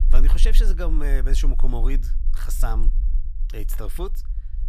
ואני חושב שזה גם באיזשהו מקום הוריד חסם ההצט